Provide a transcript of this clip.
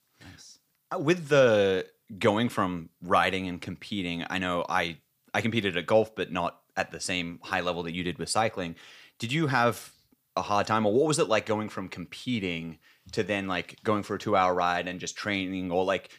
Nice. Uh, with the going from riding and competing, I know I I competed at golf but not at the same high level that you did with cycling. Did you have a hard time. Or what was it like going from competing to then like going for a two-hour ride and just training, or like